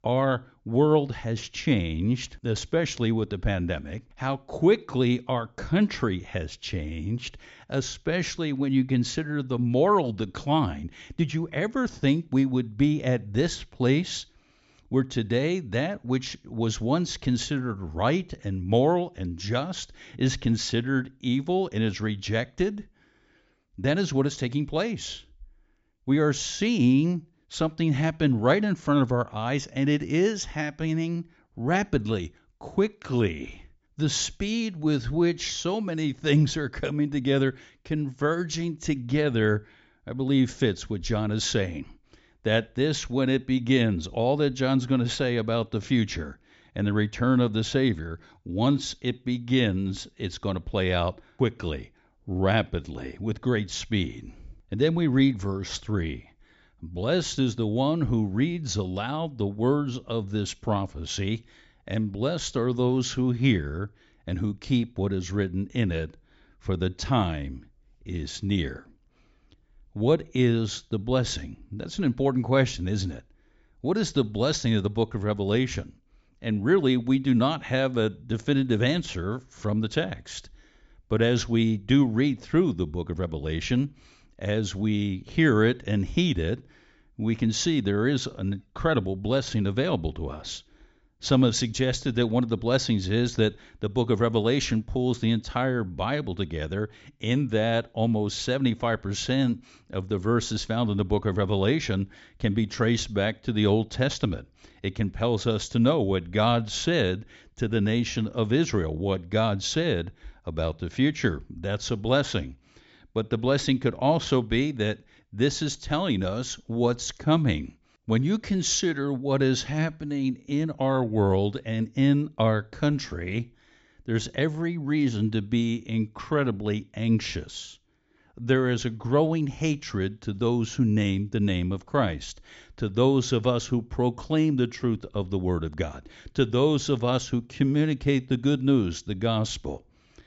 our world has changed, especially with the pandemic, how quickly our country has changed, especially when you consider the moral decline. Did you ever think we would be at this place? Where today that which was once considered right and moral and just is considered evil and is rejected, that is what is taking place. We are seeing something happen right in front of our eyes, and it is happening rapidly, quickly. The speed with which so many things are coming together, converging together, I believe fits what John is saying. That this, when it begins, all that John's going to say about the future and the return of the Savior, once it begins, it's going to play out quickly, rapidly, with great speed. And then we read verse 3 Blessed is the one who reads aloud the words of this prophecy, and blessed are those who hear and who keep what is written in it, for the time is near. What is the blessing? That's an important question, isn't it? What is the blessing of the book of Revelation? And really, we do not have a definitive answer from the text. But as we do read through the book of Revelation, as we hear it and heed it, we can see there is an incredible blessing available to us. Some have suggested that one of the blessings is that the book of Revelation pulls the entire Bible together, in that almost 75% of the verses found in the book of Revelation can be traced back to the Old Testament. It compels us to know what God said to the nation of Israel, what God said about the future. That's a blessing. But the blessing could also be that this is telling us what's coming. When you consider what is happening in our world and in our country, there's every reason to be incredibly anxious. There is a growing hatred to those who name the name of Christ, to those of us who proclaim the truth of the Word of God, to those of us who communicate the good news, the gospel.